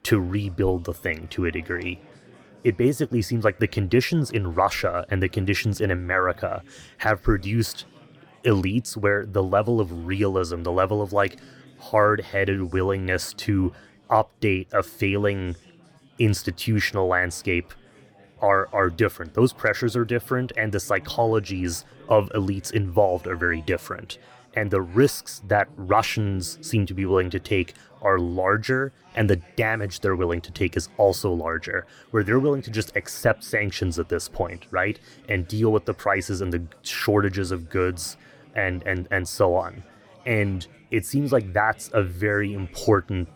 to rebuild the thing to a degree it basically seems like the conditions in russia and the conditions in america have produced elites where the level of realism the level of like hard-headed willingness to update a failing institutional landscape are, are different those pressures are different and the psychologies of elites involved are very different and the risks that Russians seem to be willing to take are larger and the damage they're willing to take is also larger where they're willing to just accept sanctions at this point right and deal with the prices and the shortages of goods and and and so on. And it seems like that's a very important